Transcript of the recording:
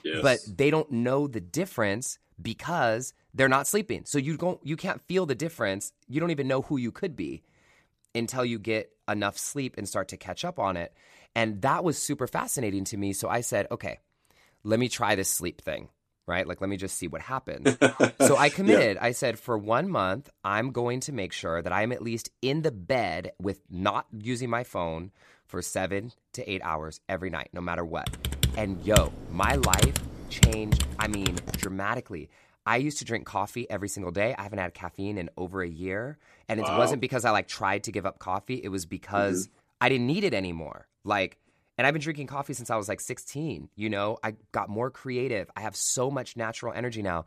But they don't know the difference because they're not sleeping. So you don't you can't feel the difference. You don't even know who you could be until you get enough sleep and start to catch up on it and that was super fascinating to me so i said okay let me try this sleep thing right like let me just see what happens so i committed yeah. i said for 1 month i'm going to make sure that i am at least in the bed with not using my phone for 7 to 8 hours every night no matter what and yo my life changed i mean dramatically i used to drink coffee every single day i haven't had caffeine in over a year and it wow. wasn't because i like tried to give up coffee it was because mm-hmm. i didn't need it anymore like, and I've been drinking coffee since I was like 16. You know, I got more creative. I have so much natural energy now.